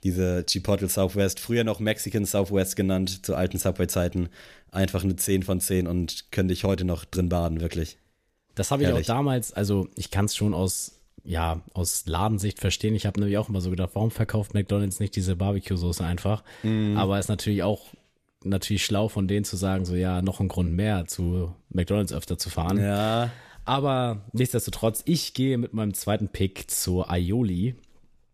diese Chipotle Southwest, früher noch Mexican Southwest genannt, zu alten Subway-Zeiten, einfach eine 10 von 10 und könnte ich heute noch drin baden, wirklich. Das habe ich Herrlich. auch damals, also ich kann es schon aus, ja, aus Ladensicht verstehen. Ich habe nämlich auch immer so gedacht, warum verkauft McDonald's nicht diese Barbecue-Soße einfach? Mm. Aber es ist natürlich auch natürlich schlau von denen zu sagen, so ja, noch ein Grund mehr zu McDonald's öfter zu fahren. Ja, aber nichtsdestotrotz ich gehe mit meinem zweiten Pick zu Aioli